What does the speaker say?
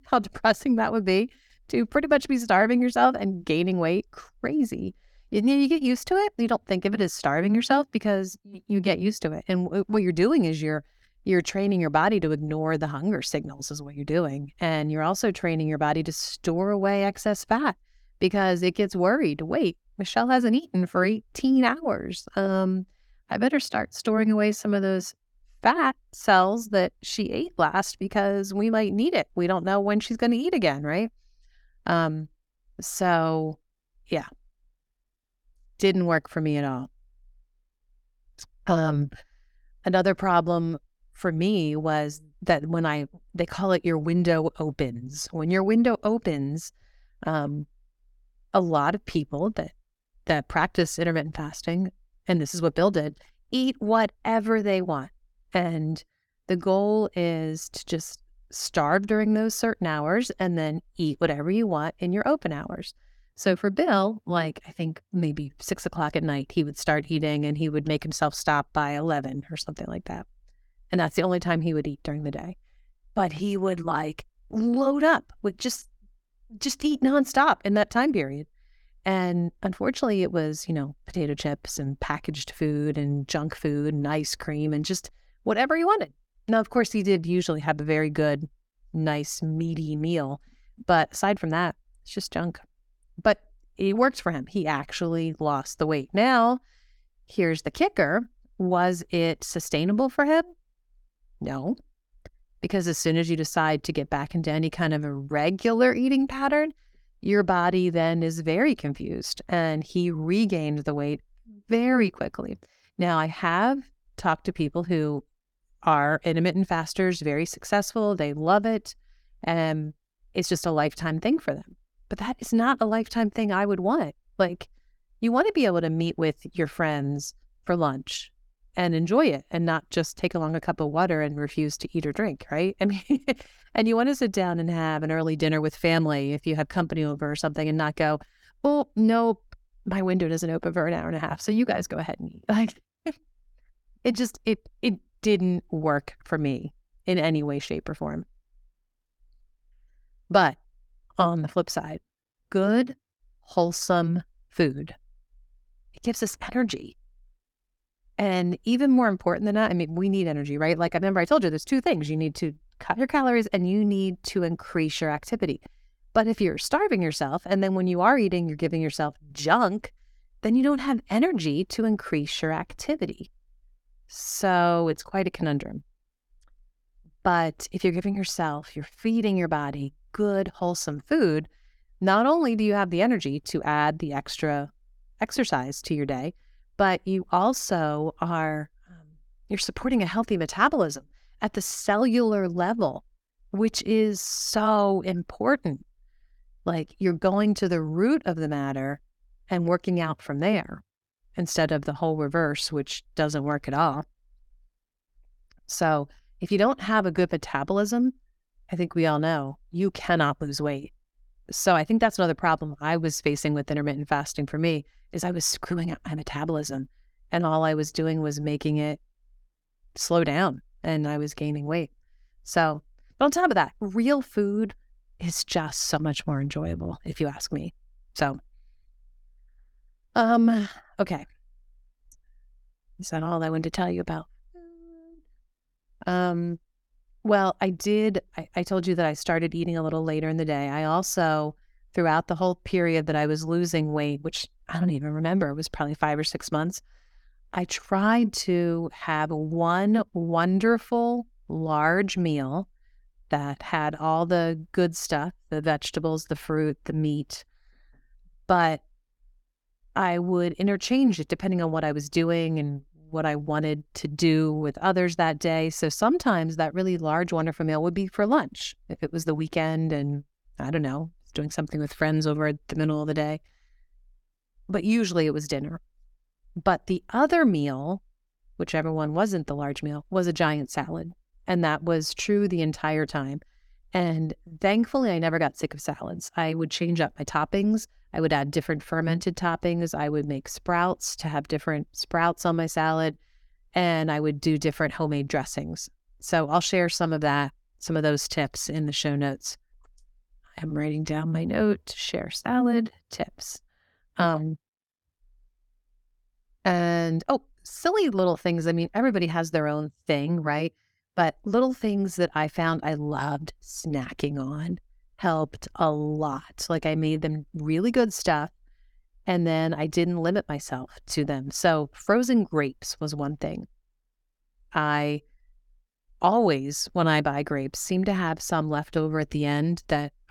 how depressing that would be to pretty much be starving yourself and gaining weight? Crazy. You get used to it. You don't think of it as starving yourself because you get used to it. And what you're doing is you're you're training your body to ignore the hunger signals, is what you're doing. And you're also training your body to store away excess fat because it gets worried. Wait, Michelle hasn't eaten for 18 hours. Um, I better start storing away some of those fat cells that she ate last because we might need it we don't know when she's going to eat again right um, so yeah didn't work for me at all um, another problem for me was that when i they call it your window opens when your window opens um, a lot of people that that practice intermittent fasting and this is what bill did eat whatever they want and the goal is to just starve during those certain hours and then eat whatever you want in your open hours. So for Bill, like I think maybe six o'clock at night, he would start eating and he would make himself stop by 11 or something like that. And that's the only time he would eat during the day. But he would like load up with just, just eat nonstop in that time period. And unfortunately, it was, you know, potato chips and packaged food and junk food and ice cream and just, Whatever he wanted. Now, of course, he did usually have a very good, nice, meaty meal. But aside from that, it's just junk. But it works for him. He actually lost the weight. Now, here's the kicker: was it sustainable for him? No, because as soon as you decide to get back into any kind of a regular eating pattern, your body then is very confused, and he regained the weight very quickly. Now, I have talked to people who. Are intermittent fasters very successful? They love it, and um, it's just a lifetime thing for them. But that is not a lifetime thing I would want. Like, you want to be able to meet with your friends for lunch and enjoy it and not just take along a cup of water and refuse to eat or drink, right? I mean, and you want to sit down and have an early dinner with family if you have company over or something and not go, Well, oh, no, my window doesn't open for an hour and a half, so you guys go ahead and eat. Like, it just, it, it, didn't work for me in any way, shape, or form. But on the flip side, good, wholesome food, it gives us energy. And even more important than that, I mean, we need energy, right? Like, I remember I told you there's two things you need to cut your calories and you need to increase your activity. But if you're starving yourself, and then when you are eating, you're giving yourself junk, then you don't have energy to increase your activity. So, it's quite a conundrum. But if you're giving yourself, you're feeding your body good, wholesome food, not only do you have the energy to add the extra exercise to your day, but you also are you're supporting a healthy metabolism at the cellular level, which is so important. Like you're going to the root of the matter and working out from there instead of the whole reverse which doesn't work at all. So, if you don't have a good metabolism, I think we all know, you cannot lose weight. So, I think that's another problem I was facing with intermittent fasting for me is I was screwing up my metabolism and all I was doing was making it slow down and I was gaining weight. So, but on top of that, real food is just so much more enjoyable if you ask me. So, um Okay. Is that all I wanted to tell you about? Um, Well, I did. I, I told you that I started eating a little later in the day. I also, throughout the whole period that I was losing weight, which I don't even remember, it was probably five or six months, I tried to have one wonderful large meal that had all the good stuff the vegetables, the fruit, the meat. But i would interchange it depending on what i was doing and what i wanted to do with others that day so sometimes that really large wonderful meal would be for lunch if it was the weekend and i don't know doing something with friends over at the middle of the day but usually it was dinner but the other meal whichever one wasn't the large meal was a giant salad and that was true the entire time and thankfully i never got sick of salads i would change up my toppings i would add different fermented toppings i would make sprouts to have different sprouts on my salad and i would do different homemade dressings so i'll share some of that some of those tips in the show notes i'm writing down my note to share salad tips um and oh silly little things i mean everybody has their own thing right but little things that I found I loved snacking on helped a lot. Like I made them really good stuff and then I didn't limit myself to them. So, frozen grapes was one thing. I always, when I buy grapes, seem to have some left over at the end that